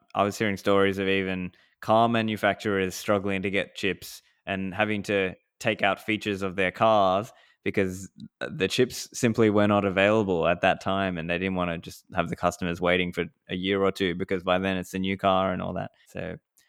I was hearing stories of even car manufacturers struggling to get chips and having to take out features of their cars because the chips simply weren't available at that time and they didn't want to just have the customers waiting for a year or two because by then it's a the new car and all that. So